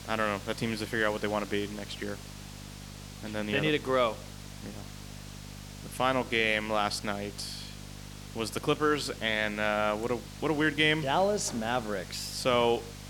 um, I don't know that team needs to figure out what they want to be next year and then the they other, need to grow yeah the final game last night was the Clippers and uh, what a what a weird game Dallas Mavericks so